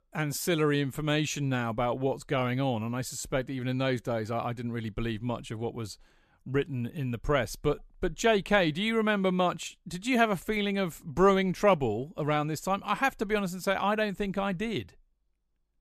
ancillary information now about what's going on and I suspect even in those days I, I didn't really believe much of what was written in the press but but JK do you remember much did you have a feeling of brewing trouble around this time I have to be honest and say I don't think I did.